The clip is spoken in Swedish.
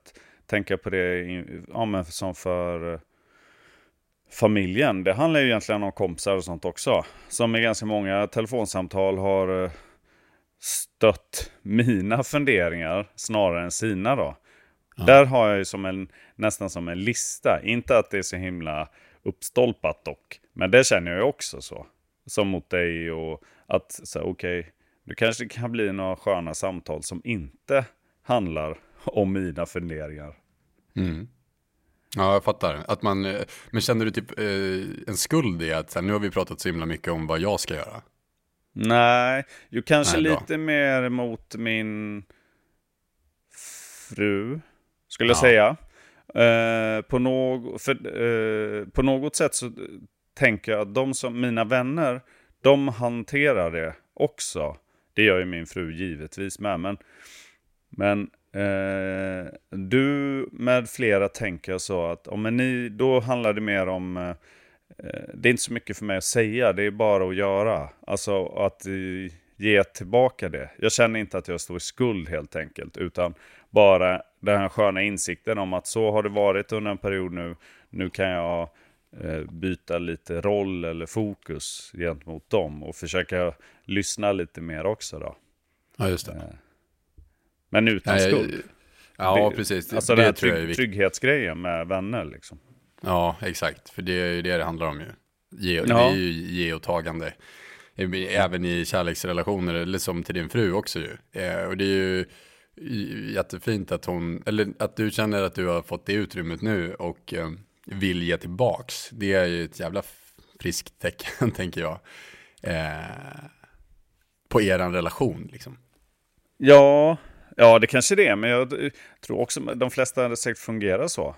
tänka på det in, ja, men som för uh, familjen. Det handlar ju egentligen om kompisar och sånt också. Som så i ganska många telefonsamtal har uh, stött mina funderingar snarare än sina. Då. Mm. Där har jag ju som en, nästan som en lista. Inte att det är så himla uppstolpat dock. Men det känner jag ju också så. Som mot dig och att säga, okej, okay, nu kanske kan bli några sköna samtal som inte handlar om mina funderingar. Mm. Ja, jag fattar. Att man, men känner du typ eh, en skuld i att så här, nu har vi pratat så himla mycket om vad jag ska göra? Nej. Jo, kanske Nej, lite bra. mer mot min fru, skulle ja. jag säga. Eh, på, nog, för, eh, på något sätt så tänker jag att de som, mina vänner, de hanterar det också. Det gör ju min fru givetvis med. Men, men eh, du med flera tänker jag så att, ni, då handlar det mer om, eh, det är inte så mycket för mig att säga, det är bara att göra. Alltså att eh, ge tillbaka det. Jag känner inte att jag står i skuld helt enkelt, utan bara den här sköna insikten om att så har det varit under en period nu, nu kan jag byta lite roll eller fokus gentemot dem och försöka lyssna lite mer också. Då. Ja, just det. Men utan skuld. Ja, ja, ja, ja, ja, ja, ja, precis. Alltså det trygg, är här trygghetsgrejen med vänner liksom. Ja, exakt. För det är ju det det handlar om ju. Ge, ja. Det är ju ge och tagande. Även i kärleksrelationer, eller som till din fru också ju. Och det är ju jättefint att hon Eller att du känner att du har fått det utrymmet nu. Och vill ge tillbaks, det är ju ett jävla friskt tecken, tänker jag. Eh, på er relation, liksom. Ja, ja det kanske det är, men jag tror också, de flesta hade säkert fungerar så.